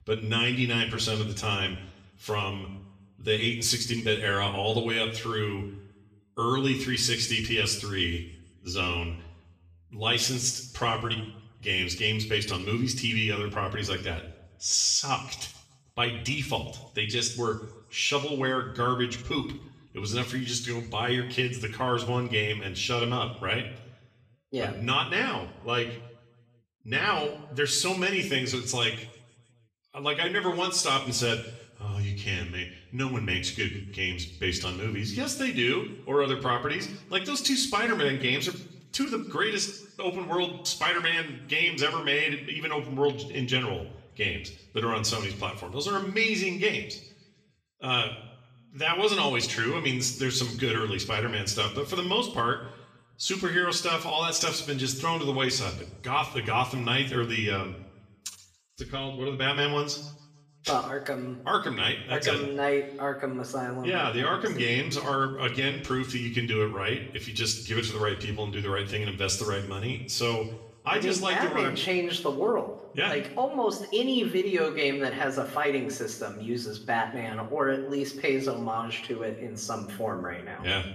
But 99% of the time, from the 8 and 16 bit era all the way up through early 360 PS3 zone, licensed property games, games based on movies, TV, other properties like that, sucked. By default, they just were shovelware, garbage, poop. It was enough for you just to go buy your kids the cars one game and shut them up, right? Yeah. But not now. Like now, there's so many things. That it's like, like I've never once stopped and said, "Oh, you can't make." No one makes good games based on movies. Yes, they do, or other properties. Like those two Spider-Man games are two of the greatest open-world Spider-Man games ever made, even open-world in general. Games that are on Sony's platform; those are amazing games. Uh, That wasn't always true. I mean, there's some good early Spider-Man stuff, but for the most part, superhero stuff, all that stuff's been just thrown to the wayside. But goth, the Gotham Knight or the um, what's it called? What are the Batman ones? The uh, Arkham. Arkham Knight. That's Arkham it. Knight. Arkham Asylum. Yeah, the Arkham seen. games are again proof that you can do it right if you just give it to the right people and do the right thing and invest the right money. So. I, I just mean, like to change the world yeah like almost any video game that has a fighting system uses batman or at least pays homage to it in some form right now yeah